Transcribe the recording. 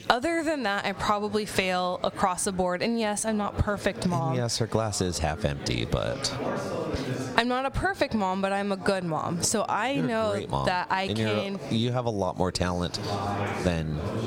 other than that i probably fail across the board and yes i'm not perfect mom and yes her glass is half empty but i'm not a perfect mom but i'm a good mom so i know that i and can you have a lot more talent than